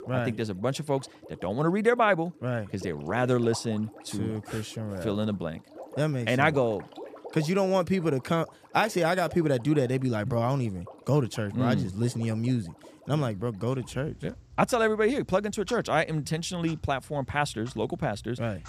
Right. I think there's a bunch of folks that don't want to read their Bible because right. they'd rather listen to, to Christian rap. Fill in the blank. That makes And sense. I go, because you don't want people to come. Actually, I got people that do that. They be like, bro, I don't even go to church, bro. Mm-hmm. I just listen to your music. And I'm like, bro, go to church. Yeah. I tell everybody here, plug into a church. I intentionally platform pastors, local pastors, right.